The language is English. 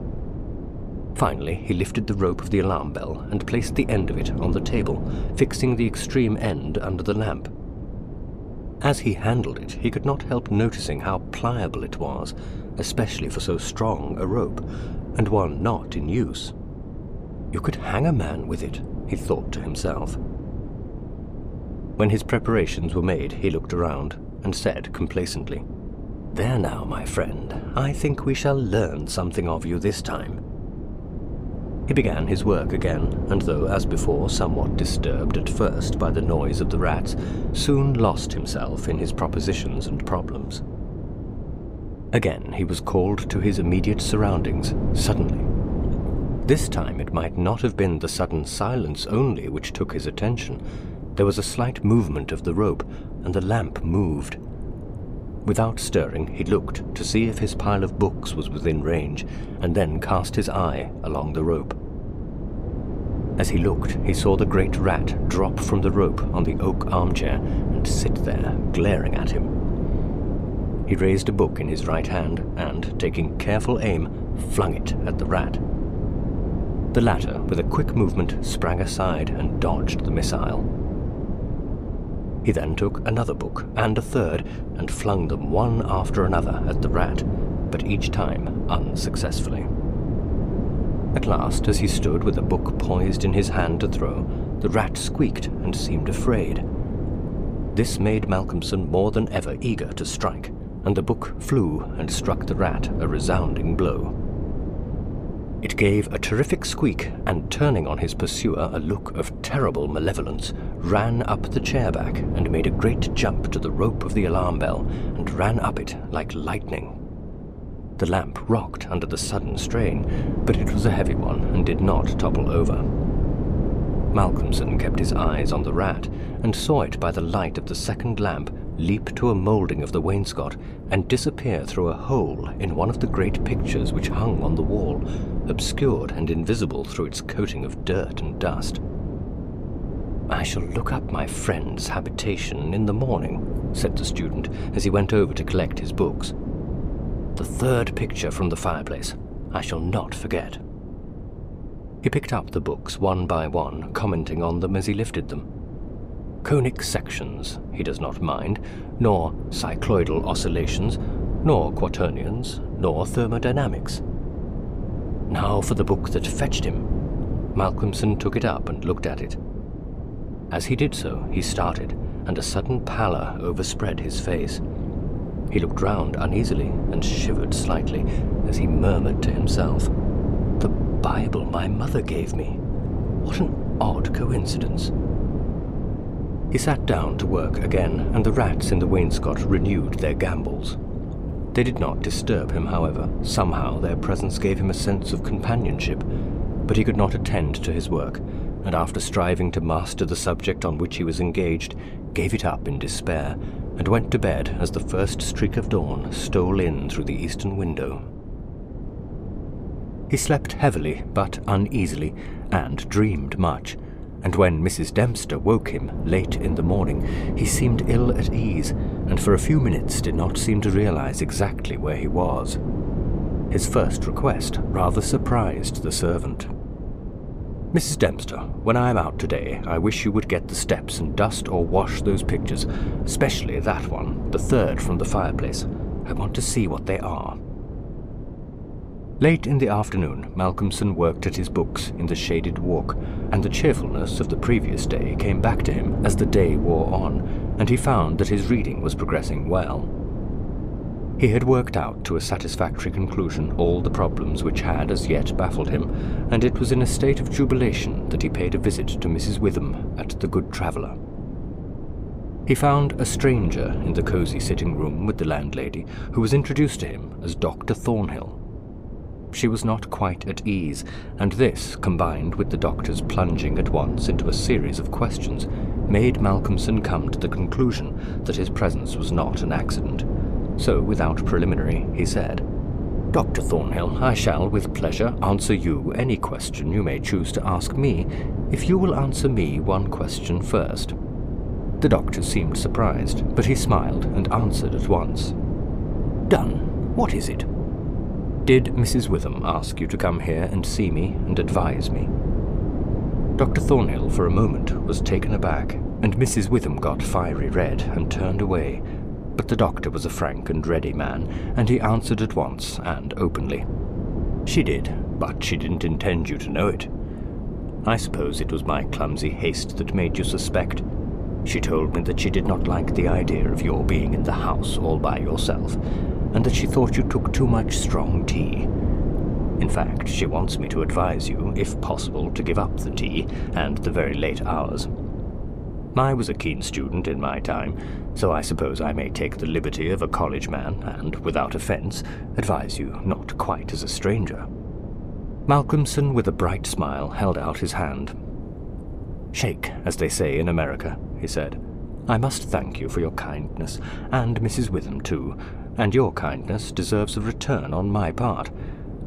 Finally he lifted the rope of the alarm bell and placed the end of it on the table, fixing the extreme end under the lamp. As he handled it he could not help noticing how pliable it was, especially for so strong a rope, and one not in use. You could hang a man with it, he thought to himself. When his preparations were made, he looked around and said complacently, There now, my friend, I think we shall learn something of you this time. He began his work again, and though, as before, somewhat disturbed at first by the noise of the rats, soon lost himself in his propositions and problems. Again he was called to his immediate surroundings suddenly. This time it might not have been the sudden silence only which took his attention; there was a slight movement of the rope, and the lamp moved. Without stirring, he looked to see if his pile of books was within range, and then cast his eye along the rope. As he looked, he saw the great rat drop from the rope on the oak armchair and sit there glaring at him. He raised a book in his right hand, and, taking careful aim, flung it at the rat. The latter, with a quick movement, sprang aside and dodged the missile. He then took another book and a third and flung them one after another at the rat, but each time unsuccessfully. At last, as he stood with a book poised in his hand to throw, the rat squeaked and seemed afraid. This made Malcolmson more than ever eager to strike, and the book flew and struck the rat a resounding blow. It gave a terrific squeak, and turning on his pursuer a look of terrible malevolence, ran up the chair back, and made a great jump to the rope of the alarm bell, and ran up it like lightning. The lamp rocked under the sudden strain, but it was a heavy one, and did not topple over. Malcolmson kept his eyes on the rat, and saw it, by the light of the second lamp, leap to a moulding of the wainscot, and disappear through a hole in one of the great pictures which hung on the wall obscured and invisible through its coating of dirt and dust i shall look up my friend's habitation in the morning said the student as he went over to collect his books the third picture from the fireplace i shall not forget he picked up the books one by one commenting on them as he lifted them conic sections he does not mind nor cycloidal oscillations nor quaternions nor thermodynamics now for the book that fetched him. Malcolmson took it up and looked at it. As he did so, he started, and a sudden pallor overspread his face. He looked round uneasily and shivered slightly, as he murmured to himself, The Bible my mother gave me. What an odd coincidence. He sat down to work again, and the rats in the wainscot renewed their gambols. They did not disturb him, however. Somehow their presence gave him a sense of companionship. But he could not attend to his work, and after striving to master the subject on which he was engaged, gave it up in despair, and went to bed as the first streak of dawn stole in through the eastern window. He slept heavily but uneasily, and dreamed much, and when Mrs. Dempster woke him late in the morning, he seemed ill at ease. And for a few minutes did not seem to realize exactly where he was. His first request rather surprised the servant, Mrs. Dempster. When I am out to-day, I wish you would get the steps and dust or wash those pictures, especially that one- the third from the fireplace. I want to see what they are. late in the afternoon. Malcolmson worked at his books in the shaded walk, and the cheerfulness of the previous day came back to him as the day wore on. And he found that his reading was progressing well. He had worked out to a satisfactory conclusion all the problems which had as yet baffled him, and it was in a state of jubilation that he paid a visit to Mrs. Witham at the Good Traveller. He found a stranger in the cosy sitting room with the landlady, who was introduced to him as Dr. Thornhill. She was not quite at ease, and this, combined with the doctor's plunging at once into a series of questions, Made Malcolmson come to the conclusion that his presence was not an accident. So, without preliminary, he said, Dr. Thornhill, I shall, with pleasure, answer you any question you may choose to ask me, if you will answer me one question first. The doctor seemed surprised, but he smiled and answered at once. Done. What is it? Did Mrs. Witham ask you to come here and see me and advise me? Dr. Thornhill, for a moment, was taken aback and mrs witham got fiery red and turned away but the doctor was a frank and ready man and he answered at once and openly. she did but she didn't intend you to know it i suppose it was my clumsy haste that made you suspect she told me that she did not like the idea of your being in the house all by yourself and that she thought you took too much strong tea in fact she wants me to advise you if possible to give up the tea and the very late hours i was a keen student in my time, so i suppose i may take the liberty of a college man, and, without offence, advise you, not quite as a stranger." malcolmson, with a bright smile, held out his hand. "shake, as they say in america," he said. "i must thank you for your kindness, and mrs. witham too, and your kindness deserves a return on my part.